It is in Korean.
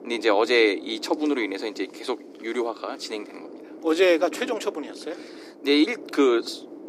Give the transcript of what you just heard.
근데 이제 어제 이 처분으로 인해서 이제 계속 유료화가 진행되는 겁니다. 어제가 최종 처분이었어요? 네, 그,